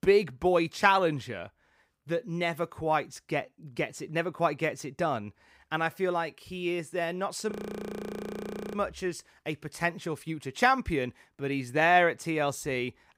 big boy challenger that never quite get gets it never quite gets it done. And I feel like he is there not so much as a potential future champion, but he's there at TLC